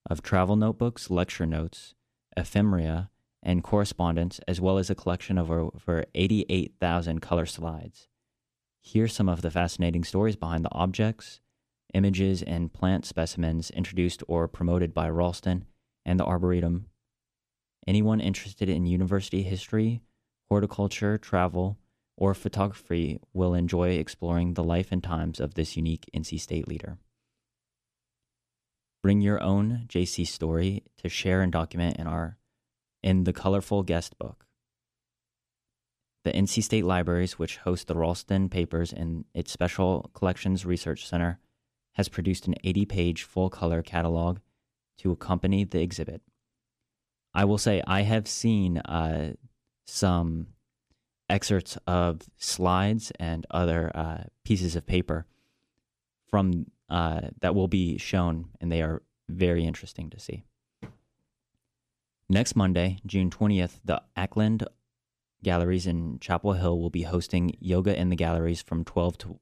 of travel notebooks, lecture notes, ephemeria, and correspondence, as well as a collection of over 88,000 color slides. Here some of the fascinating stories behind the objects, images, and plant specimens introduced or promoted by Ralston and the Arboretum anyone interested in university history horticulture travel or photography will enjoy exploring the life and times of this unique nc state leader bring your own jc story to share and document in our in the colorful guest book the nc state libraries which host the ralston papers in its special collections research center has produced an 80-page full-color catalog to accompany the exhibit I will say I have seen uh, some excerpts of slides and other uh, pieces of paper from, uh, that will be shown, and they are very interesting to see. Next Monday, June 20th, the Ackland Galleries in Chapel Hill will be hosting Yoga in the Galleries from 12 to